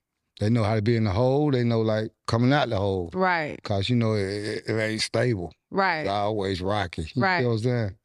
They know how to be in the hole. They know like coming out the hole, right? Cause you know it, it, it ain't stable, right? It's always rocky. You right? I am saying,